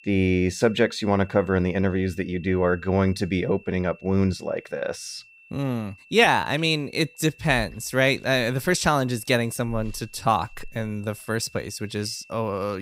the subjects you want to cover in the interviews that you do are going to be opening up wounds like this. Mm. Yeah, I mean, it depends, right? Uh, the first challenge is getting someone to talk in the first place, which is uh,